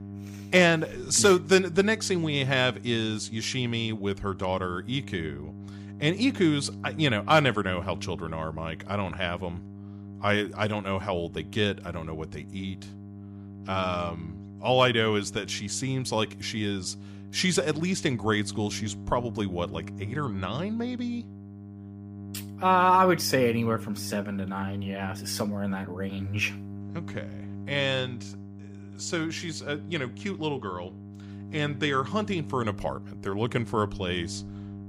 and so the the next thing we have is Yashimi with her daughter Iku and ikus you know i never know how children are mike i don't have them i, I don't know how old they get i don't know what they eat um, all i know is that she seems like she is she's at least in grade school she's probably what like eight or nine maybe uh, i would say anywhere from seven to nine yeah somewhere in that range okay and so she's a you know cute little girl and they're hunting for an apartment they're looking for a place